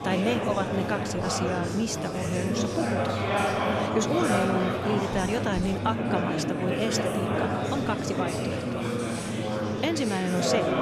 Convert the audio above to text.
Tai ne ovat ne kaksi asiaa, mistä urheilussa puhutaan. Jos urheiluun liitetään jotain niin akkamaista kuin estetiikka, on kaksi vaihtoehtoa. Ensimmäinen on se,